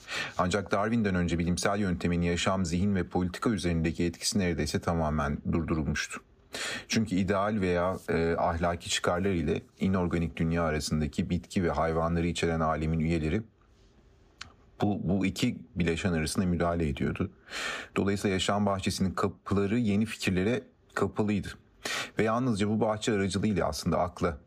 Ancak Darwin'den önce bilimsel yöntemin yaşam, zihin ve politika üzerindeki etkisi neredeyse tamamen durdurulmuştu. Çünkü ideal veya e, ahlaki çıkarlar ile inorganik dünya arasındaki bitki ve hayvanları içeren alemin üyeleri bu bu iki bileşen arasında müdahale ediyordu. Dolayısıyla yaşam bahçesinin kapıları yeni fikirlere kapalıydı ve yalnızca bu bahçe aracılığıyla aslında akla